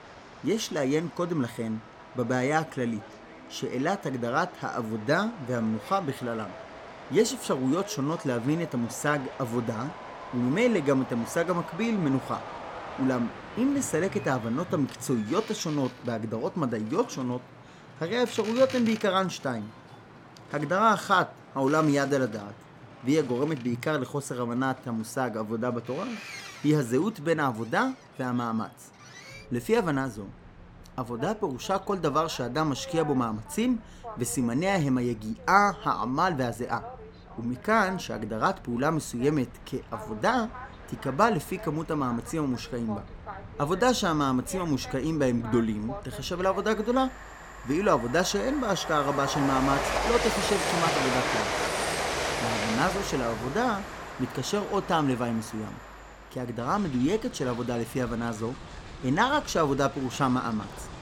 יש לעיין קודם לכן בבעיה הכללית, שאלת הגדרת העבודה והמנוחה בכללם. יש אפשרויות שונות להבין את המושג עבודה, וממילא גם את המושג המקביל מנוחה. אולם אם נסלק את ההבנות המקצועיות השונות בהגדרות מדעיות שונות, הרי האפשרויות הן בעיקרן שתיים. הגדרה אחת העולה מיד על הדעת, והיא הגורמת בעיקר לחוסר הבנת המושג עבודה בתורה, היא הזהות בין העבודה והמאמץ. לפי הבנה זו, עבודה פירושה כל דבר שאדם משקיע בו מאמצים, וסימניה הם היגיעה, העמל והזיעה. ומכאן שהגדרת פעולה מסוימת כעבודה תיקבע לפי כמות המאמצים המושקעים בה. עבודה שהמאמצים המושקעים בהם גדולים תחשב לעבודה גדולה, ואילו עבודה שאין בה השקעה רבה של מאמץ לא תחשב כמעט עבודה כלל. להבנה זו של העבודה, מתקשר עוד טעם לוואי מסוים, כי ההגדרה המדויקת של עבודה לפי הבנה זו אינה רק כשעבודה פירושה מאמץ,